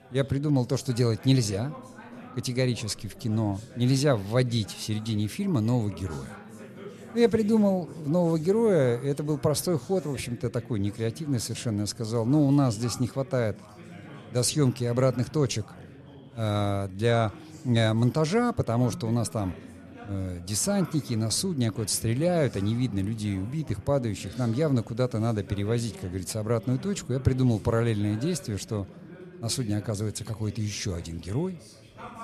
Я придумал то, что делать нельзя. Категорически в кино нельзя вводить в середине фильма нового героя. Ну, я придумал нового героя, это был простой ход, в общем-то такой некреативный совершенно я сказал, но ну, у нас здесь не хватает до съемки обратных точек э, для э, монтажа, потому что у нас там э, десантники на судне, то стреляют, они а видны людей убитых, падающих. Нам явно куда-то надо перевозить, как говорится, обратную точку. Я придумал параллельное действие, что на судне оказывается какой-то еще один герой